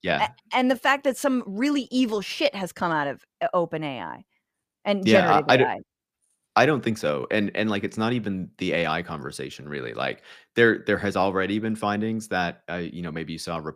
yeah, a, and the fact that some really evil shit has come out of open AI and yeah, I, I AI. Do- I don't think so, and and like it's not even the AI conversation really. Like there, there has already been findings that uh, you know maybe you saw a